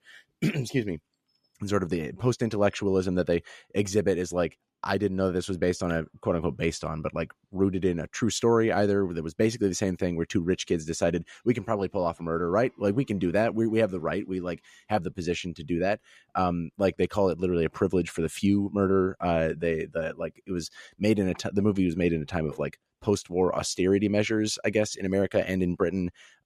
excuse me. Sort of the post-intellectualism that they exhibit is like I didn't know this was based on a quote unquote based on, but like rooted in a true story either. That was basically the same thing where two rich kids decided we can probably pull off a murder, right? Like we can do that. We we have the right. We like have the position to do that. Um, like they call it literally a privilege for the few murder. Uh, they the like it was made in a t- the movie was made in a time of like post-war austerity measures, I guess in America and in Britain.